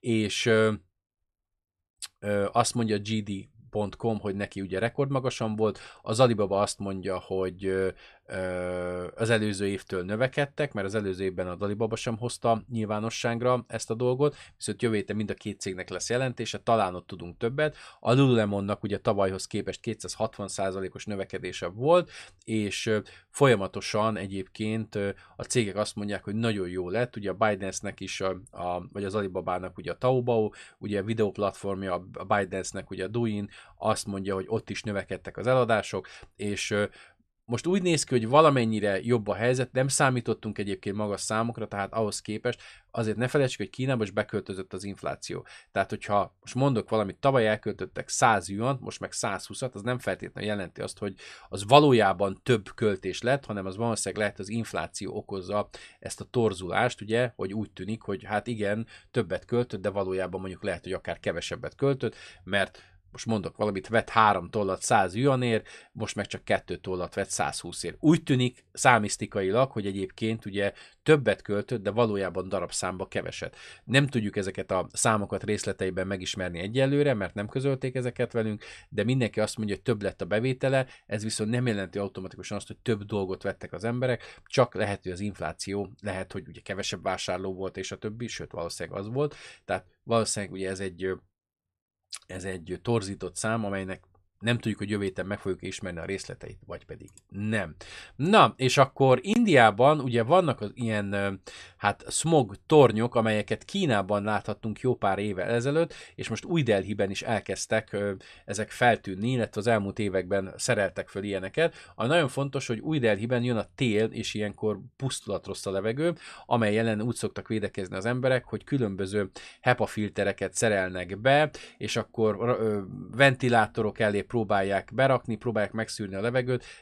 és azt mondja GD.com, hogy neki ugye rekordmagasan volt, az Alibaba azt mondja, hogy az előző évtől növekedtek, mert az előző évben a Alibaba sem hozta nyilvánosságra ezt a dolgot, viszont jövő héten mind a két cégnek lesz jelentése, talán ott tudunk többet. A Lululemonnak ugye tavalyhoz képest 260%-os növekedése volt, és folyamatosan egyébként a cégek azt mondják, hogy nagyon jó lett, ugye a Bidance-nek is, a, vagy az Alibabának ugye a Taobao, ugye a videóplatformja a Bidance-nek ugye a Duin, azt mondja, hogy ott is növekedtek az eladások, és most úgy néz ki, hogy valamennyire jobb a helyzet, nem számítottunk egyébként magas számokra. Tehát ahhoz képest, azért ne felejtsük, hogy Kínába is beköltözött az infláció. Tehát, hogyha most mondok valamit, tavaly elköltöttek 100-uant, most meg 120-at, az nem feltétlenül jelenti azt, hogy az valójában több költés lett, hanem az valószínűleg lehet, hogy az infláció okozza ezt a torzulást, ugye, hogy úgy tűnik, hogy hát igen, többet költött, de valójában mondjuk lehet, hogy akár kevesebbet költött, mert most mondok valamit, vett 3 tollat 100 yuan-ért, most meg csak 2 tollat vett 120 ért Úgy tűnik számisztikailag, hogy egyébként ugye többet költött, de valójában darab számba keveset. Nem tudjuk ezeket a számokat részleteiben megismerni egyelőre, mert nem közölték ezeket velünk, de mindenki azt mondja, hogy több lett a bevétele, ez viszont nem jelenti automatikusan azt, hogy több dolgot vettek az emberek, csak lehet, hogy az infláció, lehet, hogy ugye kevesebb vásárló volt, és a többi, sőt, valószínűleg az volt. Tehát valószínűleg ugye ez egy ez egy torzított szám, amelynek nem tudjuk, hogy jövő meg fogjuk ismerni a részleteit, vagy pedig nem. Na, és akkor Indiában ugye vannak az ilyen hát smog tornyok, amelyeket Kínában láthattunk jó pár éve ezelőtt, és most újdelhiben is elkezdtek ö, ezek feltűnni, illetve az elmúlt években szereltek föl ilyeneket. A nagyon fontos, hogy új jön a tél, és ilyenkor pusztulat rossz a levegő, amely jelen úgy szoktak védekezni az emberek, hogy különböző HEPA filtereket szerelnek be, és akkor ö, ventilátorok elé próbálják berakni, próbálják megszűrni a levegőt,